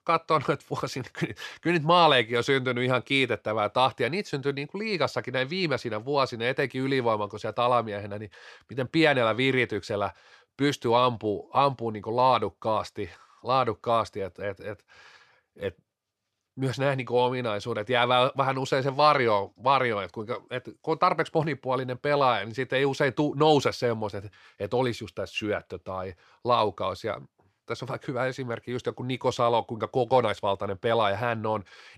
katsoa noita vuosia, kyllä kyl, nyt kyl maaleikin on syntynyt ihan kiitettävää tahtia. Niitä syntyi niin kuin liikassakin näin viimeisinä vuosina, etenkin sieltä alamiehenä, niin miten pienellä virityksellä pystyy ampuu niin laadukkaasti, laadukkaasti että et, et, – et, myös nämä niin ominaisuudet jäävät vähän usein sen varjoon, varjoon että, kuinka, että kun on tarpeeksi monipuolinen pelaaja, niin siitä ei usein tuu, nouse semmoiset, että, että olisi just tässä syöttö tai laukaus. Ja tässä on vaikka hyvä esimerkki, just joku Niko Salo, kuinka kokonaisvaltainen pelaaja hän on,